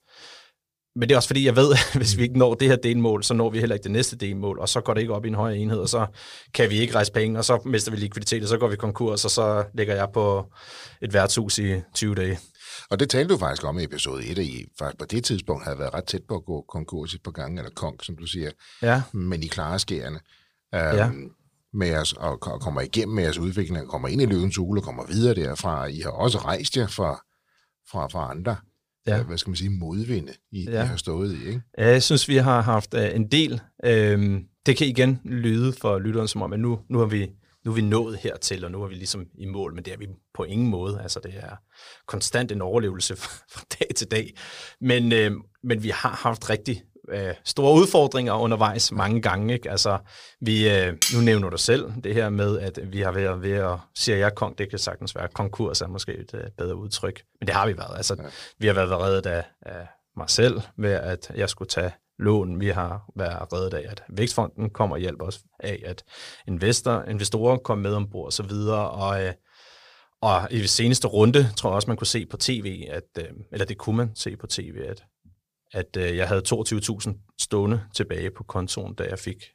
Men det er også fordi, jeg ved, at hvis vi ikke når det her delmål, så når vi heller ikke det næste delmål, og så går det ikke op i en højere enhed, og så kan vi ikke rejse penge, og så mister vi likviditet, og så går vi konkurs, og så ligger jeg på et værtshus i 20 dage. Og det talte du faktisk om i episode 1, at I faktisk på det tidspunkt havde været ret tæt på at gå konkurs på par gange, eller kong, som du siger, ja. men I klare skærende um, ja. med os, og kommer igennem med jeres udvikling, og kommer ind i løbende sol og kommer videre derfra. I har også rejst jer fra, fra, fra andre, ja. hvad skal man sige, modvinde, I ja. har stået i, ikke? Ja, jeg synes, vi har haft en del. Det kan igen lyde for lytteren som om, at nu, nu har vi... Nu er vi nået hertil, og nu er vi ligesom i mål, men det er vi på ingen måde. Altså, det er konstant en overlevelse fra dag til dag. Men, øh, men vi har haft rigtig øh, store udfordringer undervejs mange gange. Ikke? Altså, vi, øh, nu nævner du selv det her med, at vi har været ved at sige, at jeg er kong. Det kan sagtens være, at konkurs er måske et uh, bedre udtryk. Men det har vi været. Altså, ja. vi har været vredet af uh, mig selv ved, at jeg skulle tage lån, vi har været reddet af, at vækstfonden kommer og hjælper os af, at investor, investorer kommer med ombord osv., og, så videre, og, og i det seneste runde, tror jeg også, man kunne se på tv, at, eller det kunne man se på tv, at, at jeg havde 22.000 stående tilbage på kontoen, da jeg fik